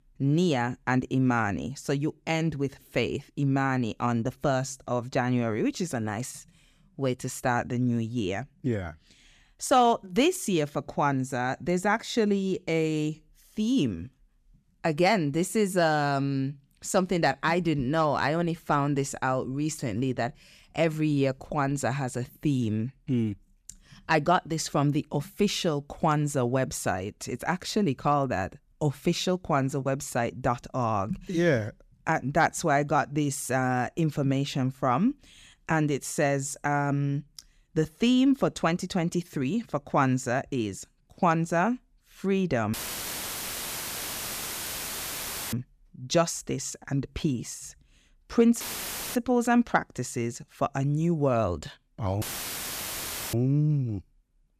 Nia and Imani. So you end with faith, Imani, on the 1st of January, which is a nice way to start the new year. Yeah. So this year for Kwanzaa, there's actually a theme. Again, this is um, something that I didn't know. I only found this out recently that every year Kwanzaa has a theme. Mm. I got this from the official Kwanzaa website. It's actually called that official dot website.org. Yeah. And that's where I got this uh information from. And it says um the theme for 2023 for Kwanzaa is Kwanzaa, Freedom, Justice, and Peace, Principles and Practices for a New World. Oh.